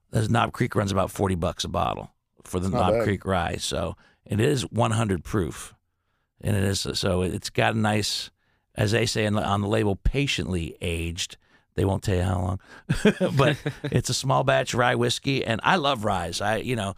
this Knob Creek runs about forty bucks a bottle for the Not Knob bad. Creek rye. So. It is 100 proof, and it is so. It's got a nice, as they say on the, on the label, patiently aged. They won't tell you how long, but it's a small batch rye whiskey, and I love rye. I, you know,